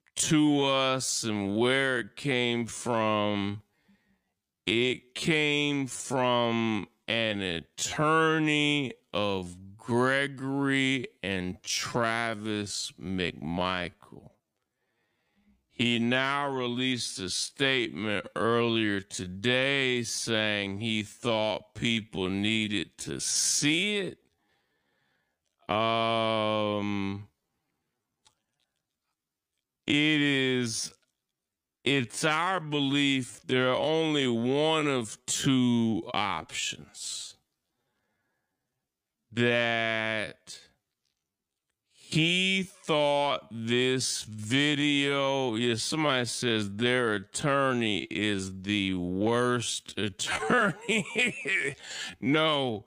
to us and where it came from. It came from an attorney of Gregory and Travis McMichael. He now released a statement earlier today saying he thought people needed to see it. Um it is it's our belief there're only one of two options that he thought this video, yeah, somebody says their attorney is the worst attorney. no,